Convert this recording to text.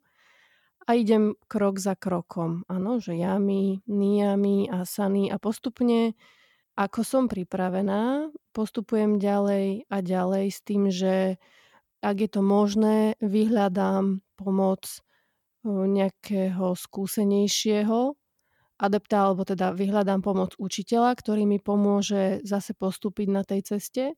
A idem krok za krokom. Áno, že Yami, Niyami a A postupne, ako som pripravená, postupujem ďalej a ďalej s tým, že ak je to možné, vyhľadám pomoc nejakého skúsenejšieho adepta alebo teda vyhľadám pomoc učiteľa, ktorý mi pomôže zase postúpiť na tej ceste.